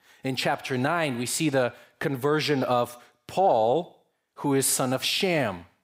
In chapter 9, we see the conversion of Paul, who is son of Sham,